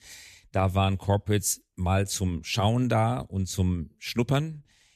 da waren corporates mal zum schauen da und zum schnuppern